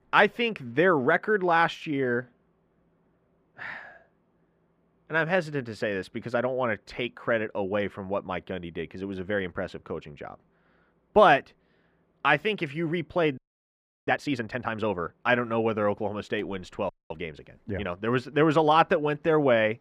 I think their record last year and I'm hesitant to say this because I don't want to take credit away from what Mike Gundy did because it was a very impressive coaching job. But I think if you replayed that season 10 times over, I don't know whether Oklahoma State wins 12 games again. Yeah. You know, there was there was a lot that went their way